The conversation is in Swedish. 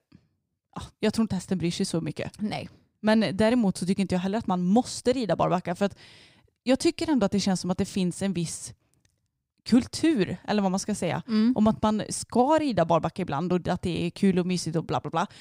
jag tror jag inte hästen bryr sig så mycket. nej men däremot så tycker inte jag heller att man måste rida barbacka. För att Jag tycker ändå att det känns som att det finns en viss kultur, eller vad man ska säga, mm. om att man ska rida barbacka ibland och att det är kul och mysigt och bla bla bla.